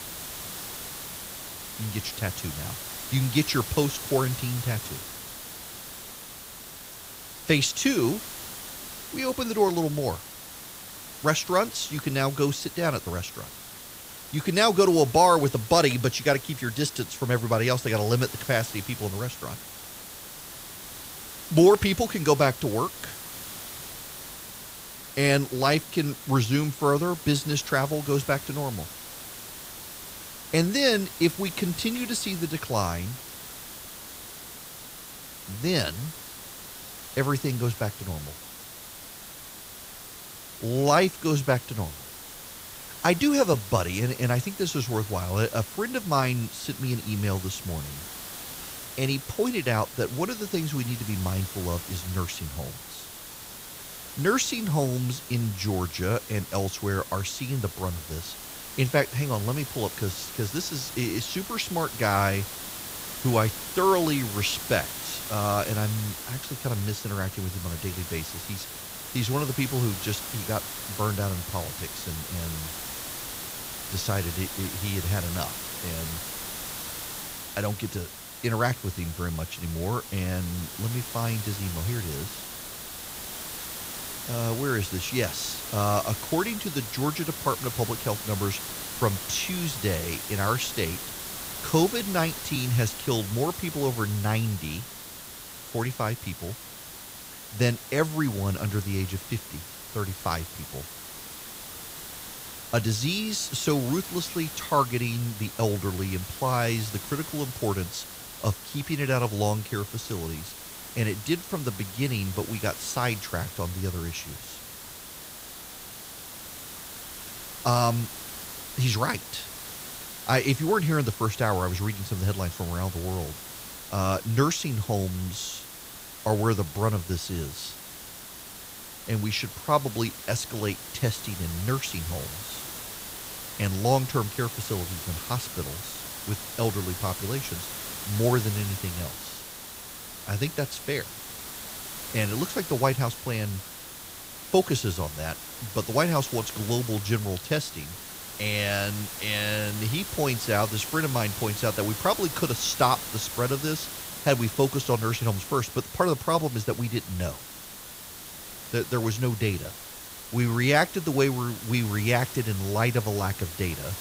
You can get your tattoo now. You can get your post quarantine tattoo. Phase two, we open the door a little more. Restaurants, you can now go sit down at the restaurant. You can now go to a bar with a buddy, but you got to keep your distance from everybody else. They got to limit the capacity of people in the restaurant. More people can go back to work. And life can resume further. Business travel goes back to normal. And then, if we continue to see the decline, then everything goes back to normal. Life goes back to normal. I do have a buddy, and, and I think this is worthwhile. A friend of mine sent me an email this morning, and he pointed out that one of the things we need to be mindful of is nursing homes. Nursing homes in Georgia and elsewhere are seeing the brunt of this. In fact, hang on, let me pull up because, because this is a super smart guy who I thoroughly respect, uh, and I'm actually kind of misinteracting with him on a daily basis. He's, he's one of the people who just, he got burned out in politics and, and decided it, it, he had had enough and I don't get to interact with him very much anymore. And let me find his email. Here it is. Uh, where is this? Yes. Uh, according to the Georgia Department of Public Health numbers from Tuesday in our state, COVID 19 has killed more people over 90, 45 people, than everyone under the age of 50, 35 people. A disease so ruthlessly targeting the elderly implies the critical importance of keeping it out of long care facilities. And it did from the beginning, but we got sidetracked on the other issues. Um, he's right. I, if you weren't here in the first hour, I was reading some of the headlines from around the world. Uh, nursing homes are where the brunt of this is. And we should probably escalate testing in nursing homes and long term care facilities and hospitals with elderly populations more than anything else i think that's fair and it looks like the white house plan focuses on that but the white house wants global general testing and and he points out this friend of mine points out that we probably could have stopped the spread of this had we focused on nursing homes first but part of the problem is that we didn't know that there was no data we reacted the way we reacted in light of a lack of data